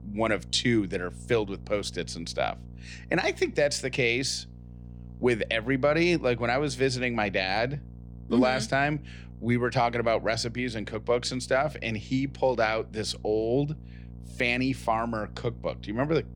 one of two that are filled with post-its and stuff and I think that's the case with everybody. Like when I was visiting my dad the mm-hmm. last time, we were talking about recipes and cookbooks and stuff. And he pulled out this old Fanny Farmer cookbook. Do you remember the